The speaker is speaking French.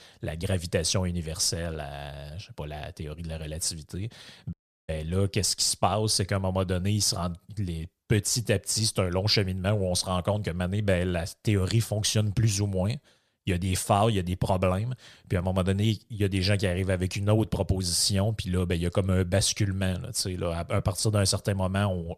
la gravitation universelle à je sais pas la théorie de la relativité. Ben là, qu'est-ce qui se passe? C'est qu'à un moment donné, il se rend, les, petit à petit, c'est un long cheminement où on se rend compte que ben, la théorie fonctionne plus ou moins. Il y a des failles, il y a des problèmes. Puis à un moment donné, il y a des gens qui arrivent avec une autre proposition. Puis là, ben, il y a comme un basculement. Là, là, à partir d'un certain moment, on,